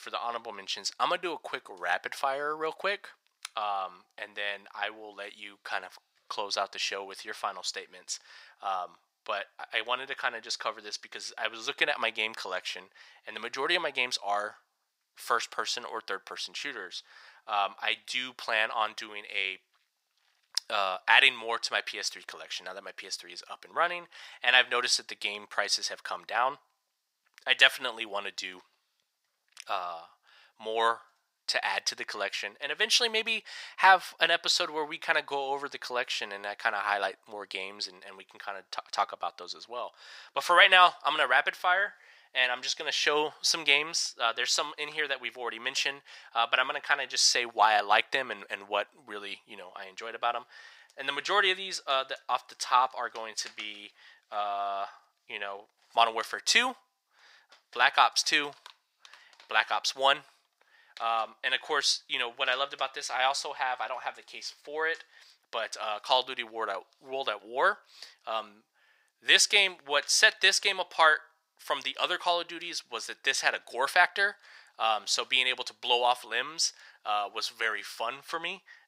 for the honorable mentions i'm gonna do a quick rapid fire real quick um, and then I will let you kind of close out the show with your final statements. Um, but I wanted to kind of just cover this because I was looking at my game collection, and the majority of my games are first person or third person shooters. Um, I do plan on doing a uh, adding more to my PS3 collection now that my PS3 is up and running. And I've noticed that the game prices have come down. I definitely want to do uh, more. To add to the collection, and eventually maybe have an episode where we kind of go over the collection and that kind of highlight more games, and, and we can kind of t- talk about those as well. But for right now, I'm gonna rapid fire, and I'm just gonna show some games. Uh, there's some in here that we've already mentioned, uh, but I'm gonna kind of just say why I like them and, and what really you know I enjoyed about them. And the majority of these, uh, the, off the top, are going to be, uh, you know, Modern Warfare Two, Black Ops Two, Black Ops One. Um, and of course, you know, what I loved about this, I also have, I don't have the case for it, but uh, Call of Duty out, World at War. Um, this game, what set this game apart from the other Call of Duties was that this had a gore factor. Um, so, being able to blow off limbs uh, was very fun for me,